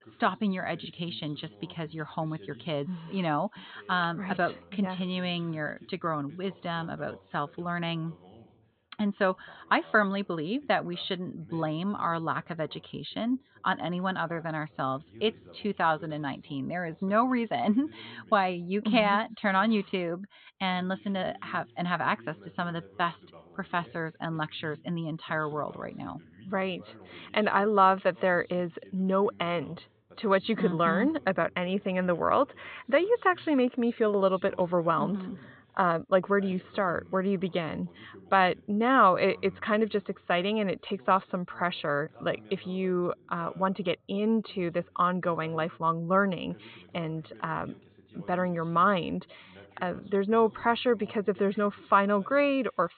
Stopping your education just because you're home with your kids, you know, um, right. about continuing yes. your to grow in wisdom, about self-learning, and so I firmly believe that we shouldn't blame our lack of education on anyone other than ourselves. It's 2019; there is no reason why you can't turn on YouTube and listen to have and have access to some of the best professors and lectures in the entire world right now. Right. And I love that there is no end to what you could okay. learn about anything in the world. That used to actually make me feel a little bit overwhelmed. Mm-hmm. Uh, like, where do you start? Where do you begin? But now it, it's kind of just exciting and it takes off some pressure. Like, if you uh, want to get into this ongoing lifelong learning and um, bettering your mind. Uh, there's no pressure because if there's no final grade or